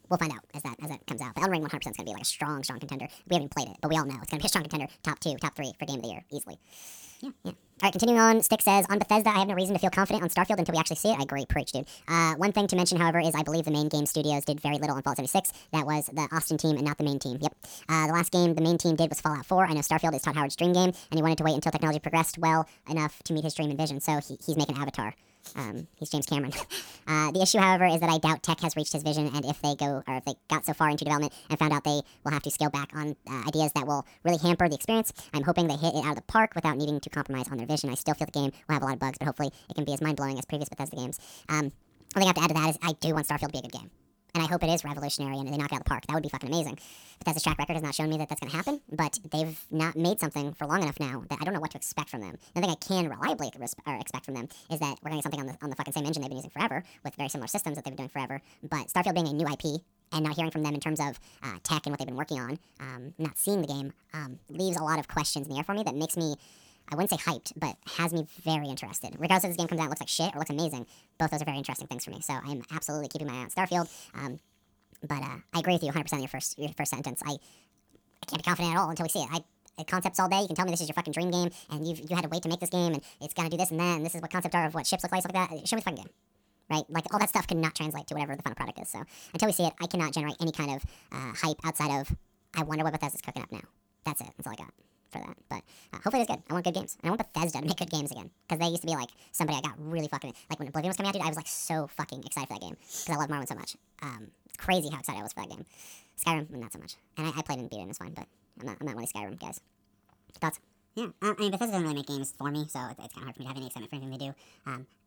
we'll find out as that as that comes out but Elden Ring 100% is going to be like a strong strong contender we haven't even played it but we all know it's going to be a strong contender top 2 top 3 for game of the year easily all right, continuing on, Stick says, on Bethesda, I have no reason to feel confident on Starfield until we actually see it. I agree, preach, dude. Uh, one thing to mention, however, is I believe the main game studios did very little on Fallout 76. That was the Austin team and not the main team. Yep. Uh, the last game the main team did was Fallout 4. I know Starfield is Todd Howard's dream game, and he wanted to wait until technology progressed well enough to meet his dream and vision. So he, he's making Avatar. Um, he's james cameron uh, the issue however is that i doubt tech has reached his vision and if they go or if they got so far into development and found out they will have to scale back on uh, ideas that will really hamper the experience i'm hoping they hit it out of the park without needing to compromise on their vision i still feel the game will have a lot of bugs but hopefully it can be as mind-blowing as previous bethesda games um, one thing I have to add to that is I do want Starfield to be a good game. And I hope it is revolutionary and they knock it out of the park. That would be fucking amazing. But this track record has not shown me that that's going to happen, but they've not made something for long enough now that I don't know what to expect from them. And the only thing I can reliably resp- or expect from them is that we're going to get something on the on the fucking same engine they've been using forever with very similar systems that they've been doing forever, but Starfield being a new IP and not hearing from them in terms of uh, tech and what they've been working on, um, not seeing the game um, leaves a lot of questions in the air for me. That makes me, I wouldn't say hyped, but has me very interested. Regardless of if this game comes out, and looks like shit or looks amazing, both those are very interesting things for me. So I am absolutely keeping my eye on Starfield. Um, but uh, I agree with you one hundred percent in your first your first sentence. I i can't be confident at all until we see it i it concepts all day you can tell me this is your fucking dream game and you've you had to wait to make this game and it's gonna do this and that and this is what concepts are of what ships look like stuff like that show me the fucking game right like all that stuff could not translate to whatever the final product is so until we see it i cannot generate any kind of uh, hype outside of i wonder what bethesda's cooking up now that's it that's all i got for that uh, hopefully it is good. I want good games, and I want Bethesda to make good games again because they used to be like somebody. I got really fucking like when Oblivion was coming out, dude. I was like so fucking excited for that game because I love Morrowind so much. Um It's crazy how excited I was for that game. Skyrim, not so much. And I, I played and beat it, and it's fine. But I'm not. I'm not one of these Skyrim guys. Thoughts. Yeah, um, I mean Bethesda doesn't really make games for me, so it, it's kind of hard for me to have any excitement for anything they do. Um,